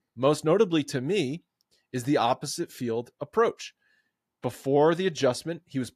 Most notably to me is the opposite field approach. Before the adjustment, he was